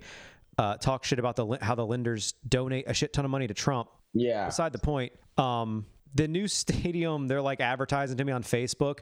uh, talk shit about the, how the lenders donate a shit ton of money to Trump. Yeah. Beside the point, um, the new stadium, they're like advertising to me on Facebook